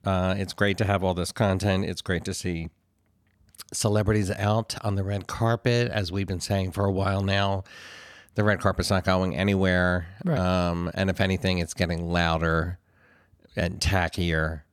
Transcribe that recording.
it's great to have all this content. It's great to see celebrities out on the red carpet, as we've been saying for a while now. The red carpet's not going anywhere, right. um, and if anything, it's getting louder and tackier